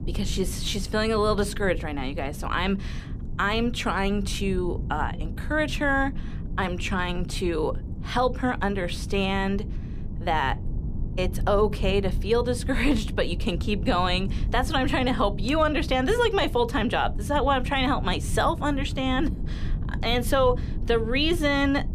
because she's she's feeling a little discouraged right now you guys so i'm i'm trying to uh, encourage her i'm trying to help her understand that it's okay to feel discouraged but you can keep going that's what i'm trying to help you understand this is like my full-time job this is what i'm trying to help myself understand and so the reason